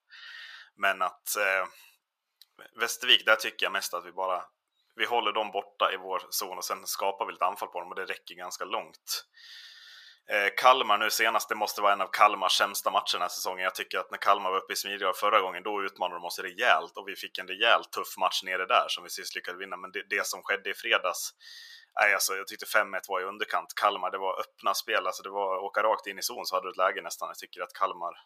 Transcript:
Men att eh, Västervik, där tycker jag mest att vi bara, vi håller dem borta i vår zon och sen skapar vi ett anfall på dem och det räcker ganska långt. Kalmar nu senast, det måste vara en av Kalmars sämsta matcher den här säsongen. Jag tycker att när Kalmar var uppe i smidiga förra gången, då utmanade de oss rejält. Och vi fick en rejält tuff match nere där som vi sist lyckades vinna. Men det, det som skedde i fredags, aj, alltså, jag tyckte 5-1 var i underkant. Kalmar, det var öppna spel, alltså det var åka rakt in i zon så hade du ett läge nästan. Jag tycker att Kalmar,